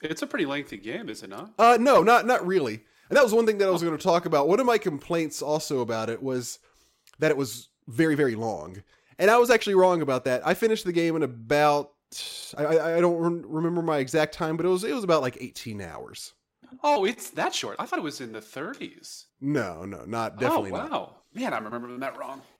it's a pretty lengthy game, is it not? Uh, no, not not really. And that was one thing that I was oh. going to talk about. One of my complaints also about it was that it was very very long. And I was actually wrong about that. I finished the game in about. I, I I don't re- remember my exact time but it was it was about like 18 hours. Oh, it's that short. I thought it was in the 30s. No, no, not definitely not. Oh wow. Not. Man, I remember that wrong.